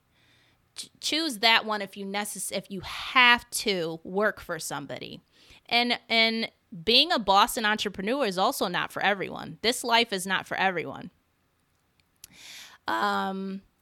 Ch- choose that one if you necess- if you have to work for somebody. And and being a boss and entrepreneur is also not for everyone. This life is not for everyone. Um